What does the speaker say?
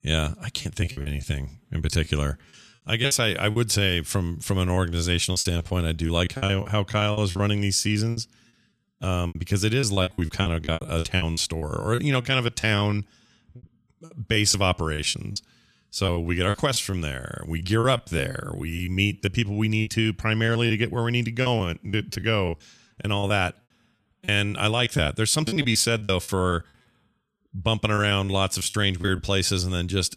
Yeah, I can't think of anything in particular. I guess I I would say from from an organizational standpoint, I do like how how Kyle is running these seasons. Um, because it is like we've kind of got a town store, or you know, kind of a town base of operations. So we get our quest from there. We gear up there. We meet the people we need to, primarily to get where we need to go, to go, and all that. And I like that. There's something to be said though for bumping around lots of strange, weird places and then just